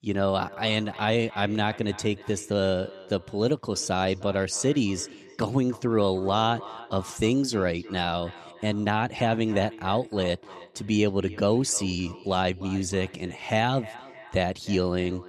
you know I, and i i'm not going to take this the the political side but our city's going through a lot of things right now and not having that outlet to be able to go see live music and have that healing